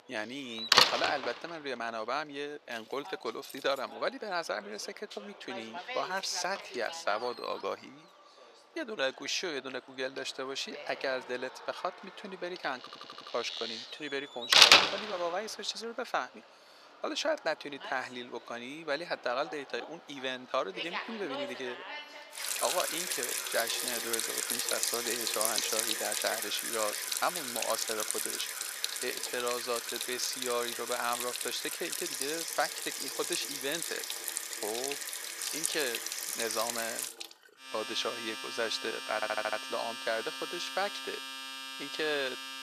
یعنی حالا البته من روی منابع هم یه انقلت کلوفتی دارم و ولی به نظر میرسه که تو میتونی با هر سطحی از سواد آگاهی یه دونه گوشی و یه دونه گوگل داشته باشی اگر از دلت بخواد میتونی بری که انکاش کنی میتونی بری کنجکاوی کنی و واقعا این سر رو بفهمی حالا شاید نتونی تحلیل بکنی ولی حداقل دیتای اون ایونت ها رو دیگه میتونی ببینی دیگه آقا این که جشن 2500 ساله شاهنشاهی در شهر شیراز همون معاصر خودش اعتراضات بسیاری رو به امراه داشته که اینکه دیگه فکت این خودش ایونته خب اینکه نظام پادشاهی گذشته قتل عام کرده خودش فکته